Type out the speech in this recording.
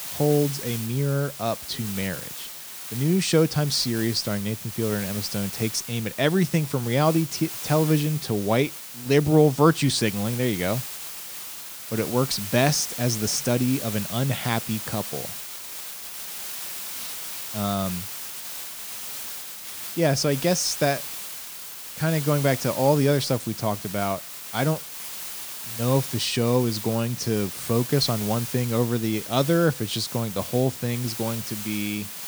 holds a mirror up to marriage. The new Showtime series starring Nathan Fielder and Emma Stone takes aim at everything from reality t- television to white liberal virtue signaling. There you go. But it works best as the study of an unhappy couple. Um, yeah, so I guess that kind of going back to all the other stuff we talked about, I don't know if the show is going to focus on one thing over the other, if it's just going, the whole thing is going to be,